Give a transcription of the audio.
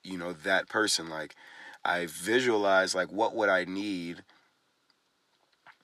you know that person like i visualized like what would i need